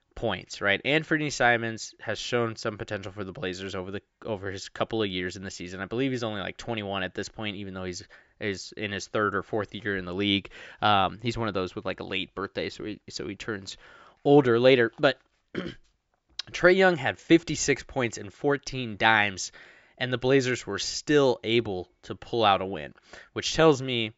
points, right? Anthony Simons has shown some potential for the Blazers over the over his couple of years in the season. I believe he's only like 21 at this point, even though he's is in his third or fourth year in the league. Um, he's one of those with like a late birthday, so he so he turns older later. But Trey Young had fifty-six points and fourteen dimes, and the Blazers were still able to pull out a win, which tells me